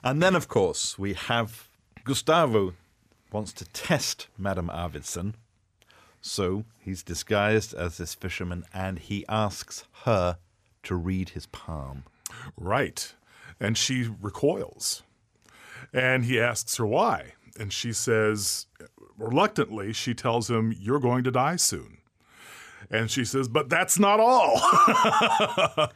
And then, of course, we have Gustavo wants to test Madame Arvidson. So he's disguised as this fisherman, and he asks her to read his palm. Right. And she recoils. And he asks her why. And she says, reluctantly, she tells him, You're going to die soon. And she says, But that's not all.